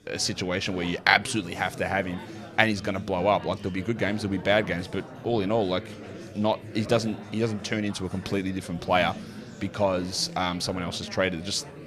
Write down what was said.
a situation where you absolutely have to have him. And he's going to blow up. Like there'll be good games. There'll be bad games. But all in all, like not he doesn't he doesn't turn into a completely different player because um, someone else has traded. Just